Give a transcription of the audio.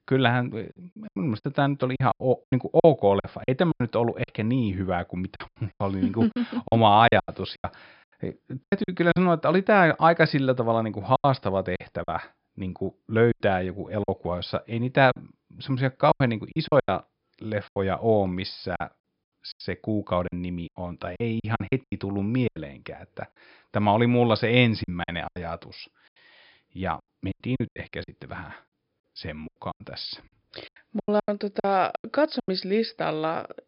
kyllähän, minun mielestä tämä nyt oli ihan niin ok leffa. Ei tämä nyt ollut ehkä niin hyvää kuin mitä mulla oli niin kuin oma ajatus. Täytyy kyllä sanoa, että oli tämä aika sillä tavalla niin kuin haastava tehtävä niin kuin löytää joku elokuva, jossa ei niitä kauhean niin kuin isoja leffoja ole, missä se kuukauden nimi on. Tai ei ihan heti tullut mieleenkään, että tämä oli mulla se ensimmäinen ajatus. Ja mentiin nyt ehkä sitten vähän sen mukaan tässä. Mulla on tota katsomislistalla